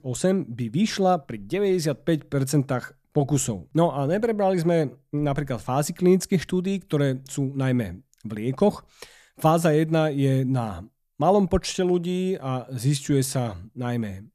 by vyšla pri 95-percentách pokusov. No a neprebrali sme napríklad fázy klinických štúdií, ktoré sú najmä v liekoch. Fáza 1 je na malom počte ľudí a zistuje sa najmä